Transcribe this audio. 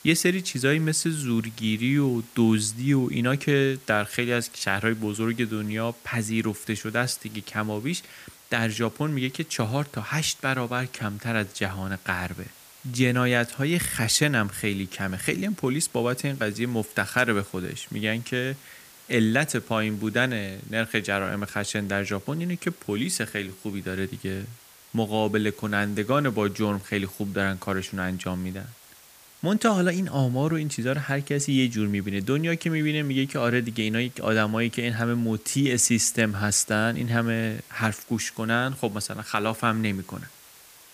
یه سری چیزهایی مثل زورگیری و دزدی و اینا که در خیلی از شهرهای بزرگ دنیا پذیرفته شده است دیگه کمابیش در ژاپن میگه که چهار تا هشت برابر کمتر از جهان غربه جنایت های خشن هم خیلی کمه خیلی هم پلیس بابت این قضیه مفتخره به خودش میگن که علت پایین بودن نرخ جرائم خشن در ژاپن اینه که پلیس خیلی خوبی داره دیگه مقابل کنندگان با جرم خیلی خوب دارن کارشون انجام میدن منتها حالا این آمار رو این چیزا رو هر کسی یه جور میبینه دنیا که میبینه میگه که آره دیگه اینا یک ای آدمایی که این همه مطیع سیستم هستن این همه حرف گوش کنن خب مثلا خلاف هم نمیکنن